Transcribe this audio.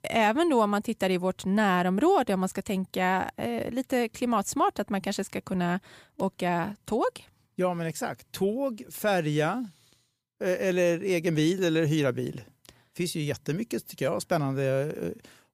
även då om man tittar i vårt närområde om man ska tänka lite klimatsmart att man kanske ska kunna åka tåg. Ja, men exakt. Tåg, färja eller egen bil eller hyra bil. Det finns ju jättemycket tycker jag, spännande